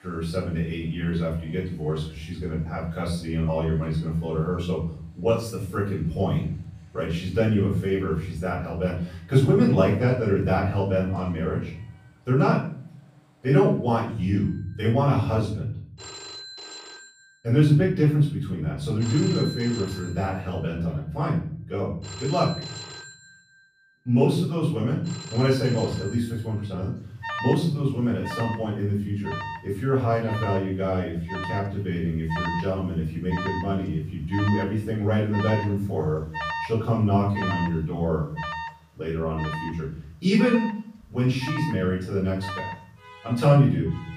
seven to eight years after you get divorced because she's going to have custody and all your money's going to flow to her so what's the freaking point right she's done you a favor if she's that hell-bent because women like that that are that hell-bent on marriage they're not they don't want you they want a husband and there's a big difference between that so they're doing you a favor if they're that hell-bent on it fine go good luck most of those women and when i say most at least 51% of them most of those women at some point in the future if you're a high enough value guy if you're captivating if you're a gentleman if you make good money if you do everything right in the bedroom for her she'll come knocking on your door later on in the future even when she's married to the next guy i'm telling you dude